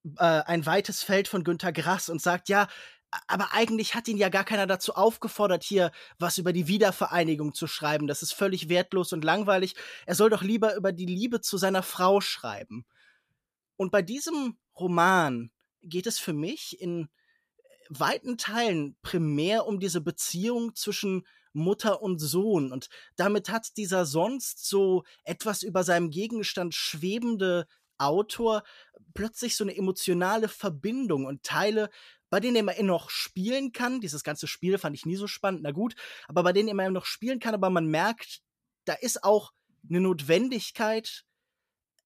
ein weites Feld von Günter Grass und sagt, ja, aber eigentlich hat ihn ja gar keiner dazu aufgefordert, hier was über die Wiedervereinigung zu schreiben. Das ist völlig wertlos und langweilig. Er soll doch lieber über die Liebe zu seiner Frau schreiben. Und bei diesem Roman geht es für mich in... Weiten Teilen primär um diese Beziehung zwischen Mutter und Sohn. Und damit hat dieser sonst so etwas über seinem Gegenstand schwebende Autor plötzlich so eine emotionale Verbindung und Teile, bei denen er immer noch spielen kann. Dieses ganze Spiel fand ich nie so spannend, na gut, aber bei denen er immer noch spielen kann, aber man merkt, da ist auch eine Notwendigkeit,